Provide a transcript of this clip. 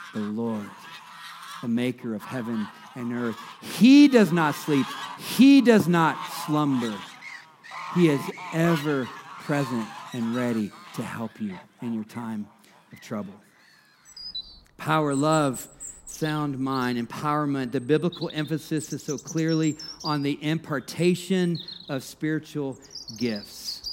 the Lord, the maker of heaven and earth. He does not sleep, He does not slumber. He is ever present and ready to help you in your time of trouble. Power, love, sound mind, empowerment. The biblical emphasis is so clearly on the impartation of spiritual gifts